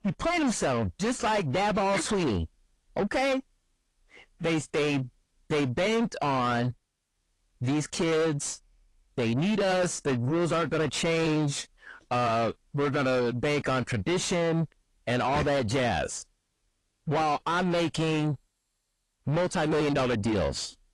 He played himself just like Dab All Sweeney. Okay. They they they banked on these kids, they need us. The rules aren't gonna change. Uh, we're gonna bank on tradition and all that jazz. While I'm making multi-million dollar deals,